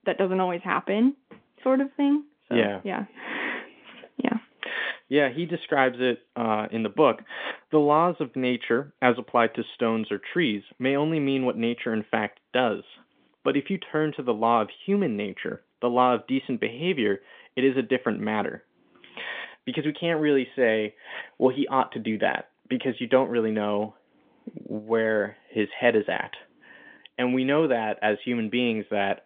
that doesn't always happen, sort of thing. So, yeah. Yeah. yeah yeah he describes it uh, in the book the laws of nature as applied to stones or trees may only mean what nature in fact does but if you turn to the law of human nature the law of decent behavior it is a different matter because we can't really say well he ought to do that because you don't really know where his head is at and we know that as human beings that